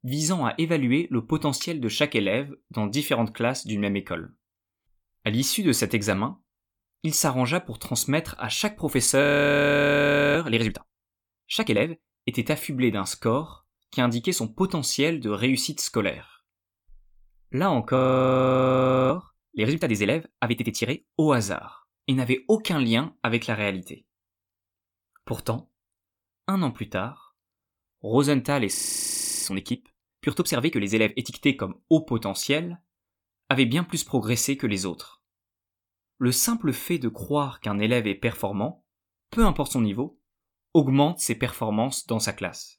visant à évaluer le potentiel de chaque élève dans différentes classes d'une même école. À l'issue de cet examen, il s'arrangea pour transmettre à chaque professeur les résultats. Chaque élève était affublé d'un score qui indiquait son potentiel de réussite scolaire. Là encore, les résultats des élèves avaient été tirés au hasard et n'avaient aucun lien avec la réalité. Pourtant, un an plus tard, Rosenthal et son équipe purent observer que les élèves étiquetés comme haut potentiel avaient bien plus progressé que les autres. Le simple fait de croire qu'un élève est performant, peu importe son niveau, augmente ses performances dans sa classe.